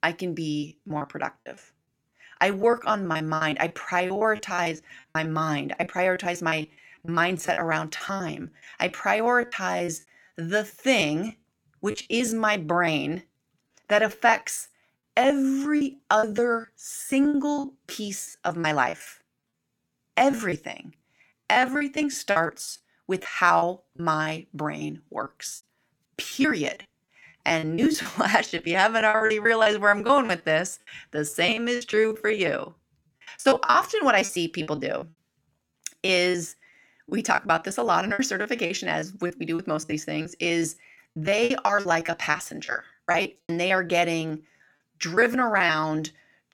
I can be more productive. I work on my mind. I prioritize my mind. I prioritize my mindset around time. I prioritize the thing, which is my brain, that affects every other single piece of my life. Everything. Everything starts. With how my brain works. Period. And newsflash, if you haven't already realized where I'm going with this, the same is true for you. So often what I see people do is, we talk about this a lot in our certification, as with we do with most of these things, is they are like a passenger, right? And they are getting driven around